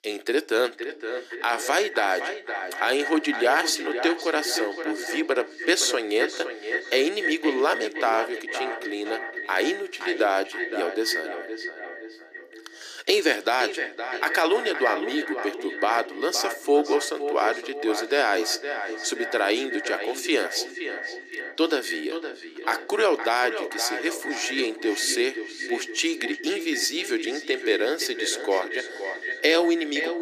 Entretanto, a vaidade. A enrodilhar-se no teu coração por vibra peçonhenta é inimigo lamentável que te inclina à inutilidade e ao desânimo. Em verdade, a calúnia do amigo perturbado lança fogo ao santuário de teus ideais, subtraindo-te a confiança. Todavia, a crueldade que se refugia em teu ser por tigre invisível de intemperança e discórdia. É o inimigo